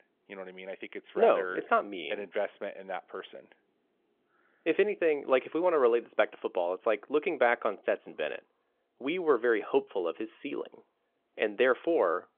you know what I mean? I think it's rather no, it's not mean an investment in that person. If anything, like if we want to relate this back to football, it's like looking back on Stetson Bennett, we were very hopeful of his ceiling. And therefore,